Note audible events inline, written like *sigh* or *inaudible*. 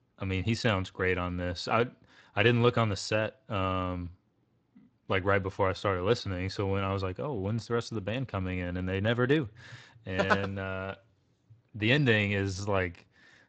I mean he sounds great on this. I I didn't look on the set um, like right before I started listening, so when I was like, oh, when's the rest of the band coming in? And they never do, and *laughs* uh, the ending is like